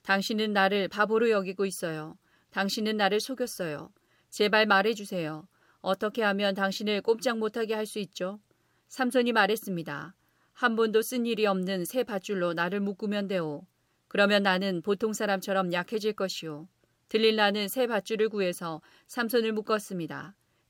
당신은 나를 바보로 여기고 있어요. 당신은 나를 속였어요. 제발 말해주세요. 어떻게 하면 당신을 꼼짝 못하게 할수 있죠? 삼손이 말했습니다. 한 번도 쓴 일이 없는 새 밧줄로 나를 묶으면 되오. 그러면 나는 보통 사람처럼 약해질 것이오. 들릴라는 새 밧줄을 구해서 삼손을 묶었습니다.